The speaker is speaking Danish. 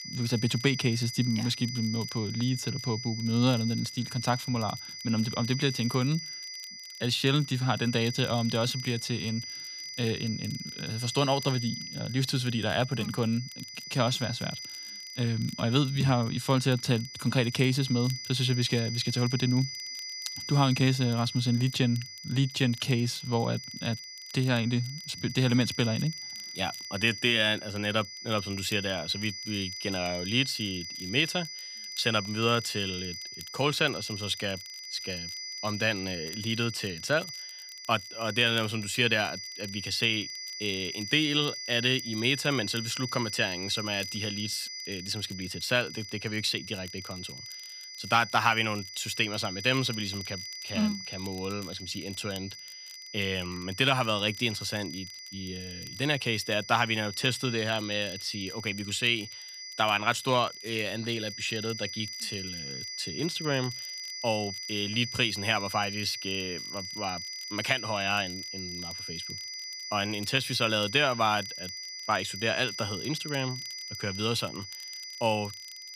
Du kan sige B2B-cases, de ja. måske bliver målt på leads eller på at møder eller den stil kontaktformular. Men om det, om det bliver til en kunde, at det sjældent, de har den data, og om det også bliver til en, en, en for stor ordreværdi, og livstidsværdi, der er på den kunde, kan også være svært. og jeg ved, vi har i forhold til at tage konkrete cases med, så synes jeg, vi skal, vi skal tage hold på det nu. Du har en case, Rasmus, en lead case, hvor at, at det, her egentlig, det her element spiller ind, ikke? Ja, og det, det er altså netop, netop, som du siger, der vi, vi genererer jo leads i, i Meta, sender dem videre til et, et callcenter, som så skal, skal om den øh, lidt til et salg. og, og det er noget, som du siger der, at, at vi kan se øh, en del af det i meta, men selv slutkommenteringen, som er at de her leads øh, som ligesom skal blive til et salg, Det, det kan vi jo ikke se direkte i kontoen. Så der, der har vi nogle systemer sammen med dem, så vi ligesom kan, kan, mm. kan måle, hvad skal man end to end. Men det der har været rigtig interessant i, i, øh, i den her case, er at der har vi noget, der testet det her med at sige, okay, vi kunne se, der var en ret stor øh, andel af budgettet, der gik til, øh, til Instagram og øh, leadprisen her var faktisk øh, var, var markant højere, end, end den var på Facebook. Og en, en test, vi så lavede der, var at, at bare eksplodere alt, der hedder Instagram, og køre videre sådan. Og